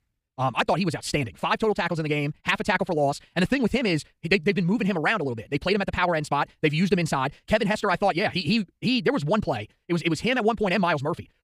Um, I thought he was outstanding. Five total tackles in the game, half a tackle for loss. And the thing with him is they, they've been moving him around a little bit. They played him at the power end spot, they've used him inside. Kevin Hester, I thought, yeah, he, he, he there was one play. It was, it was him at one point and Miles Murphy